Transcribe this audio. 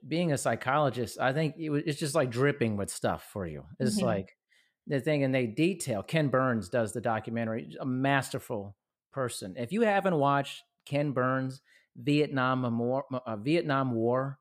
being a psychologist, I think it's just like dripping with stuff for you. It's mm-hmm. like the thing, and they detail Ken Burns does the documentary, a masterful person. If you haven't watched Ken Burns, vietnam war, a vietnam war